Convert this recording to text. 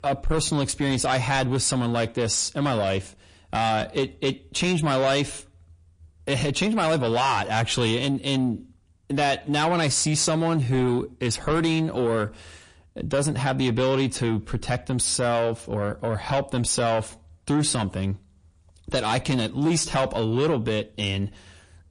a personal experience i had with someone like this in my life uh, it, it changed my life it had changed my life a lot actually and that now when i see someone who is hurting or doesn't have the ability to protect themselves or, or help themselves through something that i can at least help a little bit in